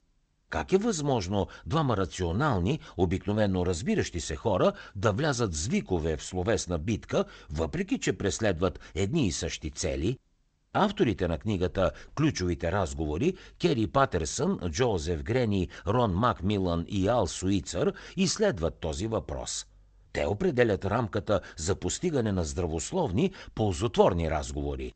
Как е възможно двама рационални, обикновено разбиращи се хора, да влязат звикове в словесна битка, въпреки че преследват едни и същи цели – Авторите на книгата Ключовите разговори Кери Патерсън, Джозеф Грени, Рон Макмилан и Ал Суицър изследват този въпрос. Те определят рамката за постигане на здравословни, ползотворни разговори.